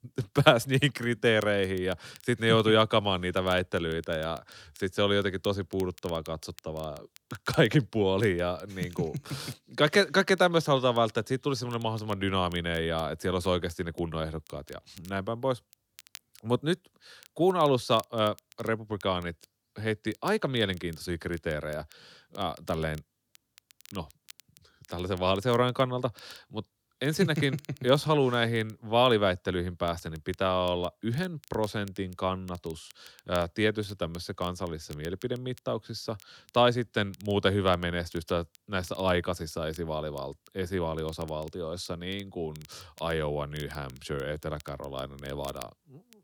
pääsi niihin kriteereihin ja sitten ne joutui jakamaan niitä väittelyitä ja sitten se oli jotenkin tosi puuduttavaa katsottavaa, kaikin puoli ja niin kaikkea tämmöistä halutaan välttää, että siitä tulisi semmoinen mahdollisimman dynaaminen ja että siellä olisi oikeasti ne kunnon ehdokkaat ja näin päin pois. Mutta nyt kuun alussa äh, republikaanit heitti aika mielenkiintoisia kriteerejä äh, tälleen, no, tällaisen vaaliseuraajan kannalta, mutta Ensinnäkin, jos haluaa näihin vaaliväittelyihin päästä, niin pitää olla yhden prosentin kannatus ää, tietyissä tämmöisissä kansallisissa mielipidemittauksissa, tai sitten muuten hyvää menestystä näissä aikaisissa esivaalivalti- esivaaliosavaltioissa, niin kuin Iowa, New Hampshire, Etelä-Karolaina, Nevada.